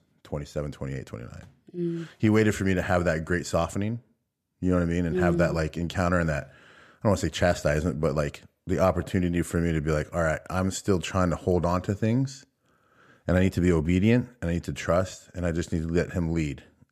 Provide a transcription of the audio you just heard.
27, 28, 29. Mm. He waited for me to have that great softening. You know what I mean? And mm. have that like encounter and that, I don't want to say chastisement, but like the opportunity for me to be like, all right, I'm still trying to hold on to things and I need to be obedient and I need to trust and I just need to let him lead.